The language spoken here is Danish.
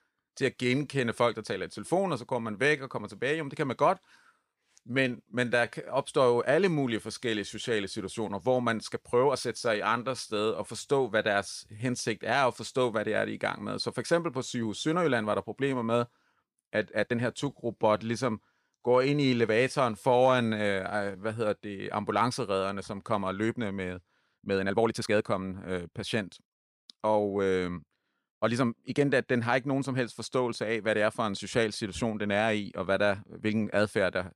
til at genkende folk, der taler i telefon, og så kommer man væk og kommer tilbage. om det kan man godt, men, men der opstår jo alle mulige forskellige sociale situationer, hvor man skal prøve at sætte sig i andre steder og forstå, hvad deres hensigt er, og forstå, hvad det er, de er i gang med. Så for eksempel på sygehus Sønderjylland var der problemer med, at, at, den her tukrobot ligesom går ind i elevatoren foran øh, hvad hedder det, som kommer løbende med, med en alvorligt til øh, patient. Og, øh, og ligesom igen, at den har ikke nogen som helst forståelse af, hvad det er for en social situation, den er i, og hvad der, hvilken adfærd, der,